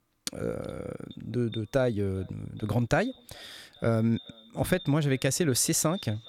euh, de, de, de grande taille. Euh, en fait, moi, j'avais cassé le C5.